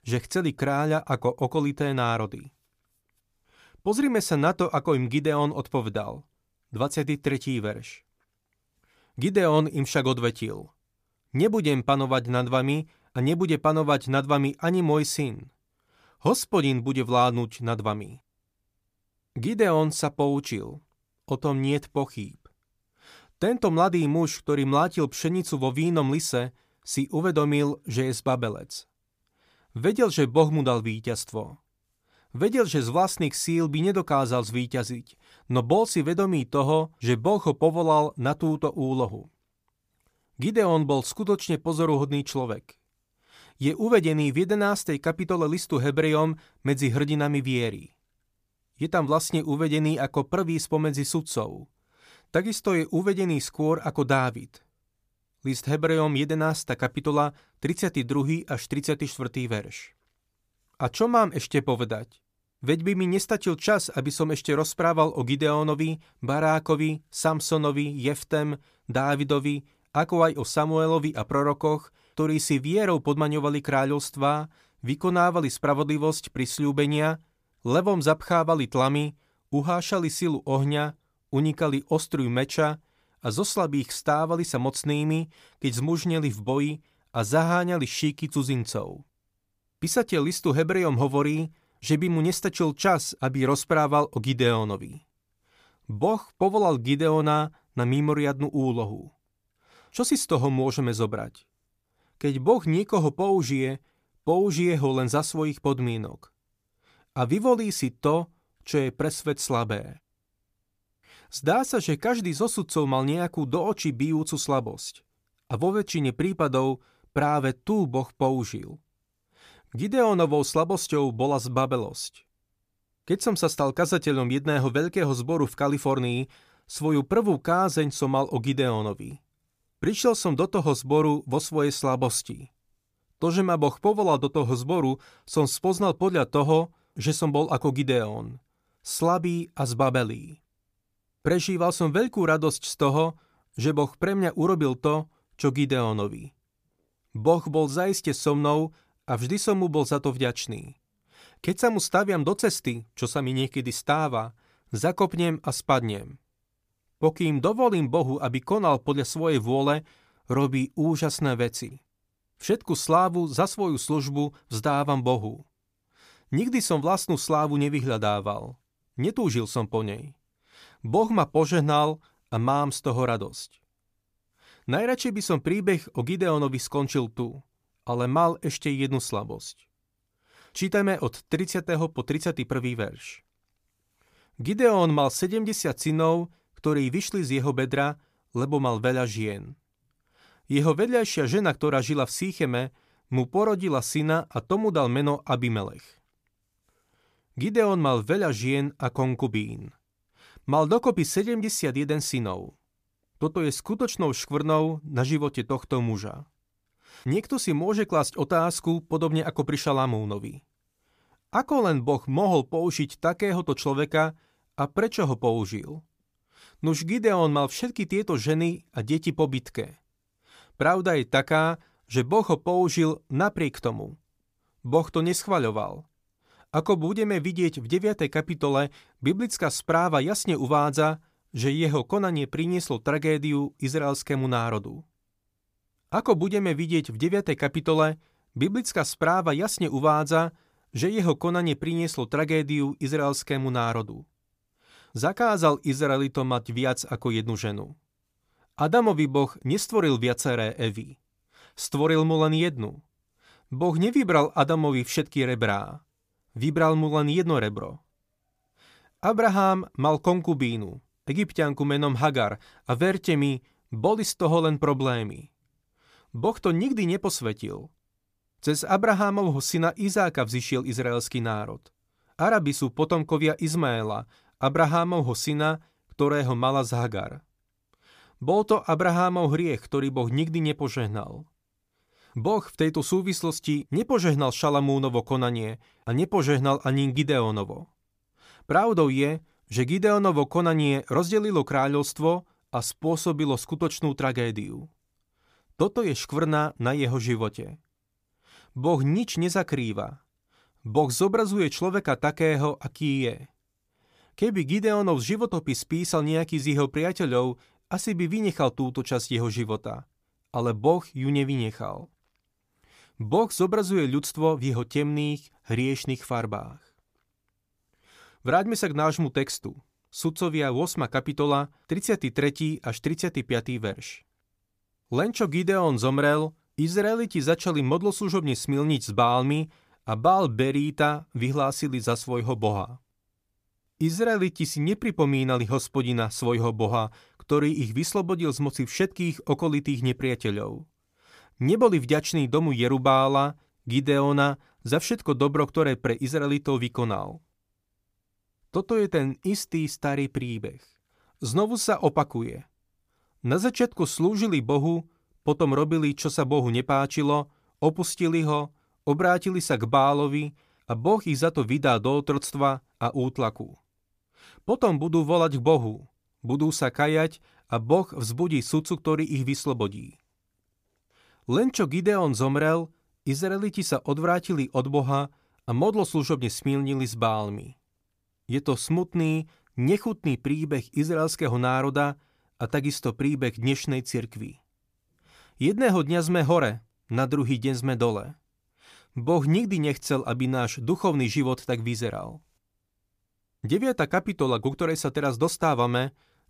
že chceli kráľa ako okolité národy. Pozrime sa na to, ako im Gideon odpovedal. 23. verš Gideon im však odvetil. Nebudem panovať nad vami a nebude panovať nad vami ani môj syn. Hospodin bude vládnuť nad vami. Gideon sa poučil. O tom niet pochýb. Tento mladý muž, ktorý mlátil pšenicu vo vínom lise, si uvedomil, že je zbabelec. Vedel, že Boh mu dal víťazstvo. Vedel, že z vlastných síl by nedokázal zvíťaziť, no bol si vedomý toho, že Boh ho povolal na túto úlohu. Gideon bol skutočne pozoruhodný človek. Je uvedený v 11. kapitole listu Hebrejom medzi hrdinami viery. Je tam vlastne uvedený ako prvý spomedzi sudcov. Takisto je uvedený skôr ako Dávid. List Hebrejom, 11. kapitola, 32. až 34. verš. A čo mám ešte povedať? Veď by mi nestatil čas, aby som ešte rozprával o Gideonovi, Barákovi, Samsonovi, Jeftem, Dávidovi ako aj o Samuelovi a prorokoch, ktorí si vierou podmaňovali kráľovstva, vykonávali spravodlivosť pri sľúbenia, levom zapchávali tlamy, uhášali silu ohňa, unikali ostruj meča a zo slabých stávali sa mocnými, keď zmužneli v boji a zaháňali šíky cudzincov. Písateľ listu Hebrejom hovorí, že by mu nestačil čas, aby rozprával o Gideonovi. Boh povolal Gideona na mimoriadnu úlohu. Čo si z toho môžeme zobrať? Keď Boh niekoho použije, použije ho len za svojich podmienok. A vyvolí si to, čo je pre svet slabé. Zdá sa, že každý z osudcov mal nejakú do oči bijúcu slabosť. A vo väčšine prípadov práve tu Boh použil. Gideonovou slabosťou bola zbabelosť. Keď som sa stal kazateľom jedného veľkého zboru v Kalifornii, svoju prvú kázeň som mal o Gideonovi. Prišiel som do toho zboru vo svojej slabosti. To, že ma Boh povolal do toho zboru, som spoznal podľa toho, že som bol ako Gideon slabý a zbabelý. Prežíval som veľkú radosť z toho, že Boh pre mňa urobil to, čo Gideonovi. Boh bol zaiste so mnou a vždy som mu bol za to vďačný. Keď sa mu staviam do cesty, čo sa mi niekedy stáva, zakopnem a spadnem. Pokým dovolím Bohu, aby konal podľa svojej vôle, robí úžasné veci. Všetku slávu za svoju službu vzdávam Bohu. Nikdy som vlastnú slávu nevyhľadával, netúžil som po nej. Boh ma požehnal a mám z toho radosť. Najradšej by som príbeh o Gideonovi skončil tu, ale mal ešte jednu slabosť. Čítame od 30. po 31. verš. Gideon mal 70 synov ktorí vyšli z jeho bedra, lebo mal veľa žien. Jeho vedľajšia žena, ktorá žila v Sýcheme, mu porodila syna a tomu dal meno Abimelech. Gideon mal veľa žien a konkubín. Mal dokopy 71 synov. Toto je skutočnou škvrnou na živote tohto muža. Niekto si môže klásť otázku, podobne ako pri Šalamúnovi. Ako len Boh mohol použiť takéhoto človeka a prečo ho použil? Nuž Gideon mal všetky tieto ženy a deti po bitke. Pravda je taká, že Boh ho použil napriek tomu. Boh to neschvaľoval. Ako budeme vidieť v 9. kapitole, biblická správa jasne uvádza, že jeho konanie prinieslo tragédiu izraelskému národu. Ako budeme vidieť v 9. kapitole, biblická správa jasne uvádza, že jeho konanie prinieslo tragédiu izraelskému národu. Zakázal Izraelitom mať viac ako jednu ženu. Adamovi boh nestvoril viaceré evy. Stvoril mu len jednu. Boh nevybral Adamovi všetky rebrá. Vybral mu len jedno rebro. Abraham mal konkubínu, egyptianku menom Hagar, a verte mi, boli z toho len problémy. Boh to nikdy neposvetil. Cez Abrahamovho syna Izáka vzýšiel izraelský národ. Araby sú potomkovia Izmaela, Abrahámovho syna, ktorého mala z Hagar. Bol to Abrahámov hriech, ktorý Boh nikdy nepožehnal. Boh v tejto súvislosti nepožehnal Šalamúnovo konanie a nepožehnal ani Gideonovo. Pravdou je, že Gideonovo konanie rozdelilo kráľovstvo a spôsobilo skutočnú tragédiu. Toto je škvrna na jeho živote. Boh nič nezakrýva. Boh zobrazuje človeka takého, aký je. Keby Gideonov z životopis písal nejaký z jeho priateľov, asi by vynechal túto časť jeho života. Ale Boh ju nevynechal. Boh zobrazuje ľudstvo v jeho temných, hriešných farbách. Vráťme sa k nášmu textu. Sudcovia 8. kapitola, 33. až 35. verš. Len čo Gideon zomrel, Izraeliti začali modlosúžobne smilniť s bálmi a bál Beríta vyhlásili za svojho boha. Izraeliti si nepripomínali hospodina svojho boha, ktorý ich vyslobodil z moci všetkých okolitých nepriateľov. Neboli vďační domu Jerubála, Gideona za všetko dobro, ktoré pre Izraelitov vykonal. Toto je ten istý starý príbeh. Znovu sa opakuje. Na začiatku slúžili Bohu, potom robili, čo sa Bohu nepáčilo, opustili ho, obrátili sa k Bálovi a Boh ich za to vydá do otroctva a útlaku. Potom budú volať k Bohu, budú sa kajať a Boh vzbudí sudcu, ktorý ich vyslobodí. Len čo Gideon zomrel, Izraeliti sa odvrátili od Boha a služobne smilnili s bálmi. Je to smutný, nechutný príbeh izraelského národa a takisto príbeh dnešnej cirkvy. Jedného dňa sme hore, na druhý deň sme dole. Boh nikdy nechcel, aby náš duchovný život tak vyzeral. 9. kapitola, ku ktorej sa teraz dostávame,